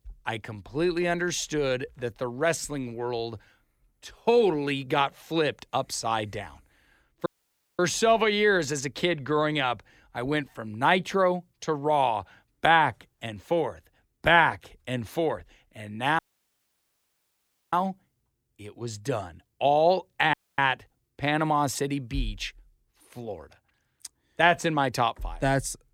I completely understood that the wrestling world totally got flipped upside down. For several years as a kid growing up, I went from nitro to raw back and forth back and forth. And now it was done all at Panama City Beach, Florida. That's in my top 5. That's